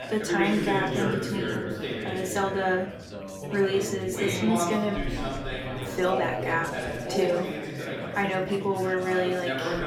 the time gap in between uh, Zelda releases, this one's going to fill that gap too. I know people were really like